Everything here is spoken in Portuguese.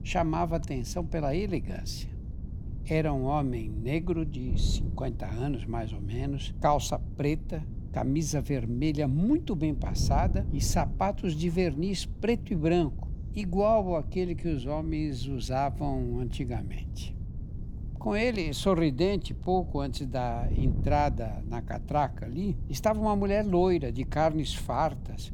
chamava atenção pela elegância. Era um homem negro de 50 anos mais ou menos, calça preta, camisa vermelha muito bem passada e sapatos de verniz preto e branco. Igual àquele que os homens usavam antigamente. Com ele, sorridente, pouco antes da entrada na catraca ali, estava uma mulher loira, de carnes fartas,